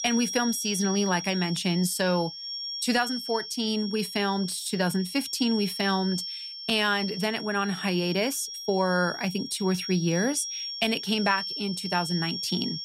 And we filmed seasonally, like I mentioned. So, 2014, we filmed. 2015, we filmed. And then it went on hiatus for, I think, two or three years. And it came back in